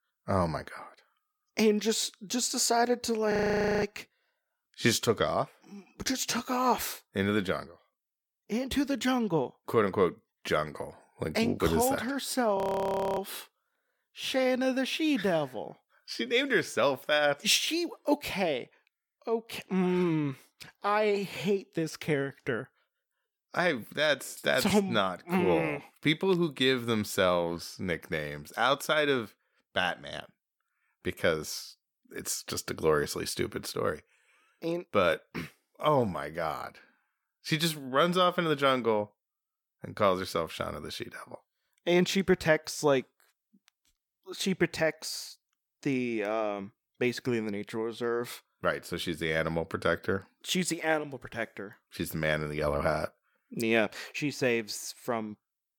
oh my god, and just just decided to like she just took off. Just took off into the jungle, into the jungle, quote unquote, jungle. Like, she called that? herself Shanna the She Devil. she named herself that. She, okay, okay. Mm, I hate this character. I that's that's so, not cool. Mm. People who give themselves nicknames outside of Batman because it's just a gloriously stupid story, and, but. Oh my god. She just runs off into the jungle and calls herself Shauna the She Devil. And she protects like she protects the um basically the nature reserve. Right, so she's the animal protector. She's the animal protector. She's the man in the yellow hat. Yeah. She saves from